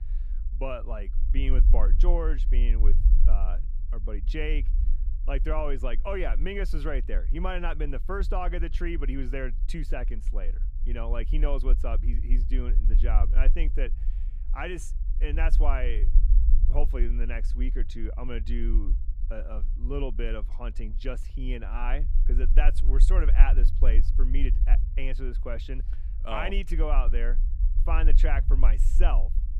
But like being with Bart George, being with uh, our buddy Jake, like they're always like, oh yeah, Mingus is right there. He might have not been the first dog of the tree, but he was there two seconds later. You know, like he knows what's up. He's, he's doing the job. And I think that I just, and that's why hopefully in the next week or two, I'm gonna do a, a little bit of hunting just he and I because that's we're sort of at this place for me to answer this question. Oh. I need to go out there, find the track for myself